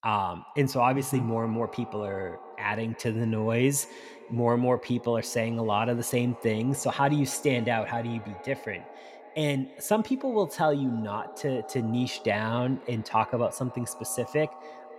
Um, and so obviously, mm-hmm. more and more people are adding to the noise. More and more people are saying a lot of the same things. So how do you stand out? How do you be different? And some people will tell you not to to niche down and talk about something specific.